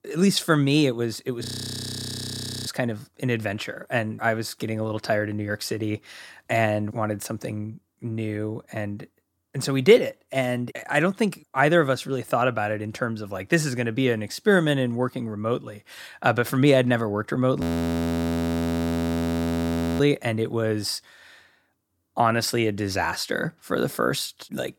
at least for me it was it was kind of an adventure and i was getting a little tired in new york city and wanted something new and and so we did it and i don't think either of us really thought about it in terms of like this is going to be an experiment in working remotely uh, but for me i'd never worked remotely and it was Honestly, a disaster for the first